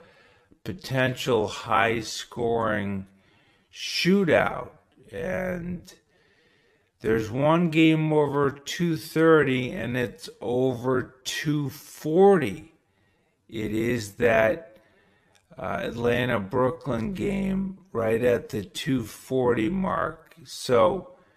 potential high scoring shootout and there's one game over 230 and it's over 240. It is that uh, Atlanta Brooklyn game right at the 240 mark. So uh,